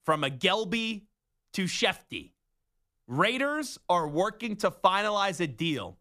from Agelby to Shefty, Raiders are working to finalize a deal